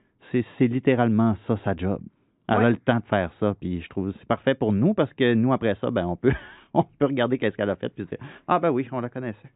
c'est, c'est littéralement ça, sa job. Elle ouais. a le temps de faire ça, puis je trouve que c'est parfait pour nous parce que nous, après ça, ben, on, peut, on peut regarder qu'est-ce qu'elle a fait, puis dire Ah ben oui, on la connaissait.